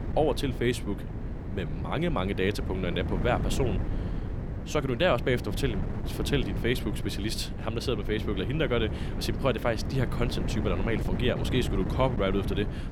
over til Facebook med mange, mange datapunkter endda på hver person, så kan du der også bagefter fortælle, fortælle, din Facebook-specialist, ham der sidder med Facebook, eller hende der gør det, og sige, prøv at det er faktisk de her content-typer, der normalt fungerer. Måske skulle du copyright ud efter det.